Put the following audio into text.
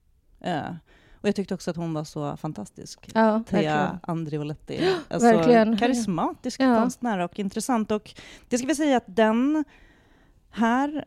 Mm. Äh, och jag tyckte också att hon var så fantastisk, Teija Andrioletti. Är så verkligen. Karismatisk, ja. konstnär och intressant. Och det ska vi säga att den här...